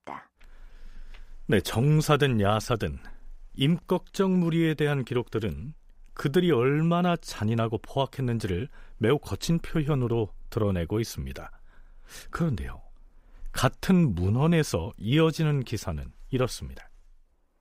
네, 정사든 야사든 임꺽정 무리에 대한 기록들은 그들이 얼마나 잔인하고 포악했는지를 매우 거친 표현으로 드러내고 있습니다. 그런데요. 같은 문헌에서 이어지는 기사는 이렇습니다.